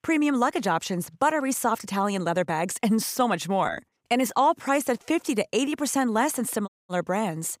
premium luggage options, buttery soft Italian leather bags, and so much more. And is all priced at 50 to 80% less than similar brands.